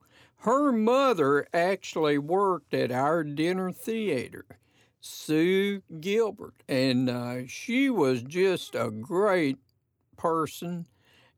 Her mother actually worked at our dinner theater, Sue Gilbert, and uh, she was just a great person.